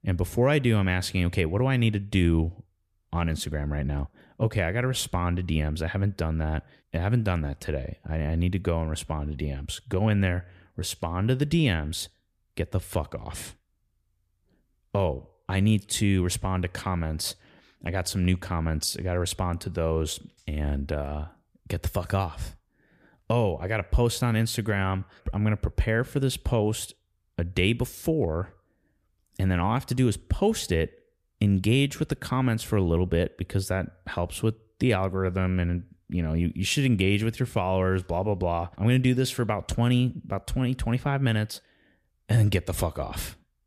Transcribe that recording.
and before I do, I'm asking, okay, what do I need to do? On Instagram right now. Okay, I got to respond to DMs. I haven't done that. I haven't done that today. I, I need to go and respond to DMs. Go in there, respond to the DMs, get the fuck off. Oh, I need to respond to comments. I got some new comments. I got to respond to those and uh, get the fuck off. Oh, I got to post on Instagram. I'm going to prepare for this post a day before. And then all I have to do is post it. Engage with the comments for a little bit because that helps with the algorithm. And you know, you, you should engage with your followers, blah, blah, blah. I'm gonna do this for about 20, about 20, 25 minutes and get the fuck off.